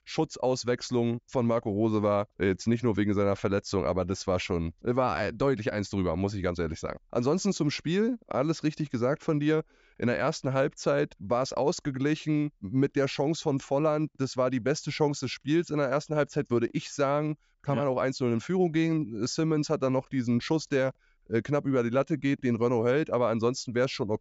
Schutzauswechslung von Marco Rose war. Jetzt nicht nur wegen seiner Verletzung, aber das war schon, war deutlich eins drüber, muss ich ganz ehrlich sagen. Ansonsten zum Spiel, alles richtig gesagt von dir. In der ersten Halbzeit war es ausgeglichen mit der Chance von Volland. Das war die beste Chance des Spiels. In der ersten Halbzeit würde ich sagen, kann ja. man auch eins nur in Führung gehen. Simmons hat dann noch diesen Schuss, der. Knapp über die Latte geht, den Renault hält. Aber ansonsten wäre es schon